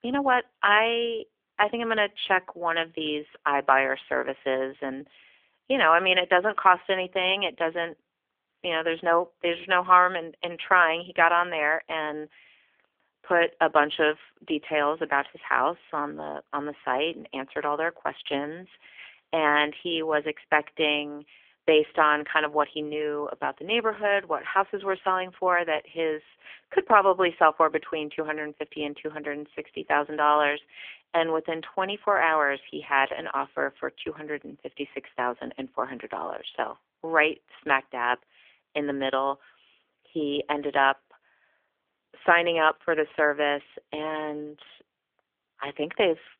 you know what? I I think I'm gonna check one of these iBuyer services and you know, I mean it doesn't cost anything. It doesn't you know, there's no there's no harm in in trying. He got on there and put a bunch of details about his house on the on the site and answered all their questions. And he was expecting, based on kind of what he knew about the neighborhood, what houses were selling for, that his could probably sell for between two hundred and fifty and two hundred and sixty thousand dollars. And within twenty four hours, he had an offer for two hundred and fifty six thousand and four hundred dollars. So right smack dab. In the middle, he ended up signing up for the service. And I think they've